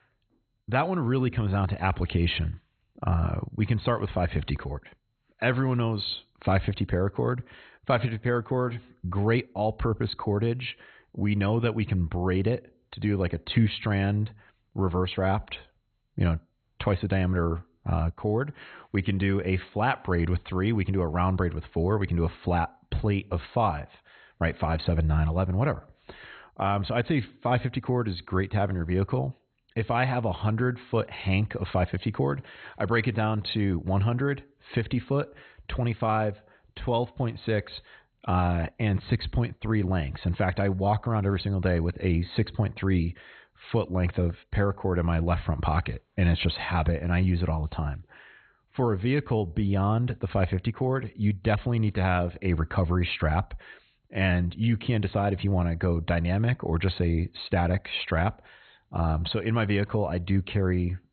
that one really comes down to application. Uh, we can start with 550 cord. Everyone knows 550 paracord. 550 paracord, great all purpose cordage. We know that we can braid it to do like a two strand reverse wrapped, you know, twice the diameter. Uh, cord. We can do a flat braid with three. We can do a round braid with four. We can do a flat plate of five, right? Five, seven, nine, 11, whatever. Um, so I'd say 550 cord is great to have in your vehicle. If I have a hundred foot hank of 550 cord, I break it down to 150 foot, 25, 12.6, uh, and 6.3 lengths. In fact, I walk around every single day with a 6.3 foot length of paracord in my left front pocket and it's just habit and i use it all the time for a vehicle beyond the 550 cord you definitely need to have a recovery strap and you can decide if you want to go dynamic or just a static strap um, so in my vehicle i do carry